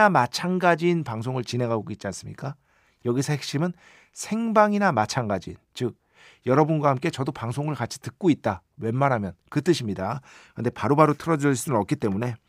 마찬가지인 방송을 진행하고 있지 않습니까? 여기서 핵심은 생방이나 마찬가지. 인 즉, 여러분과 함께 저도 방송을 같이 듣고 있다. 웬만하면 그 뜻입니다. 근데 바로바로 바로 틀어줄 수는 없기 때문에